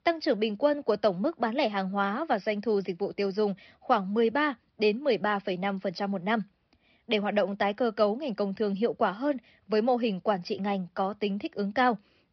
Tăng trưởng bình quân của tổng mức bán lẻ hàng hóa và doanh thu dịch vụ tiêu dùng khoảng 13 đến 13,5% một năm để hoạt động tái cơ cấu ngành công thương hiệu quả hơn với mô hình quản trị ngành có tính thích ứng cao,